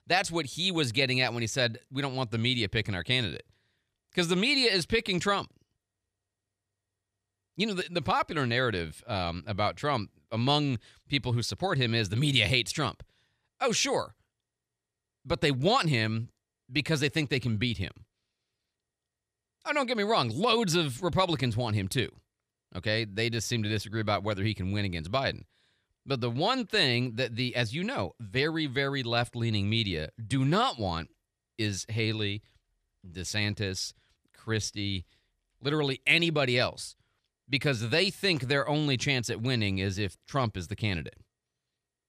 that's what he was getting at when he said, we don't want the media picking our candidate because the media is picking Trump. You know the, the popular narrative um, about Trump among people who support him is the media hates Trump. Oh sure, but they want him because they think they can beat him. Oh, don't get me wrong, loads of Republicans want him too. Okay? They just seem to disagree about whether he can win against Biden. But the one thing that the, as you know, very, very left leaning media do not want is Haley, DeSantis, Christie, literally anybody else, because they think their only chance at winning is if Trump is the candidate.